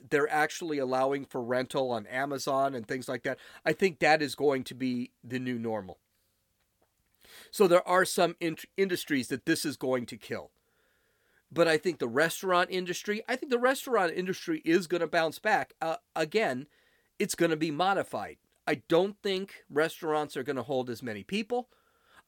they're actually allowing for rental on Amazon and things like that. I think that is going to be the new normal. So, there are some in- industries that this is going to kill. But I think the restaurant industry, I think the restaurant industry is going to bounce back. Uh, again, it's going to be modified. I don't think restaurants are going to hold as many people.